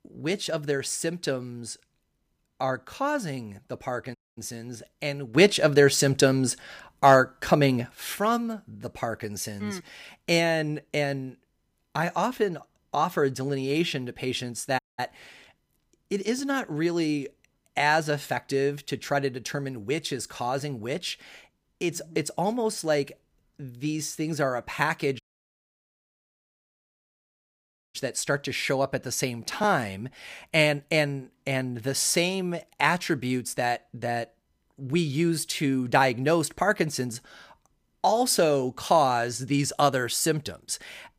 which of their symptoms are causing the Parkinsons and which of their symptoms are coming from the Parkinsons. Mm. And and I often offer a delineation to patients that it is not really as effective to try to determine which is causing which. It's, it's almost like these things are a package that start to show up at the same time. And and and the same attributes that that we use to diagnose parkinsons also cause these other symptoms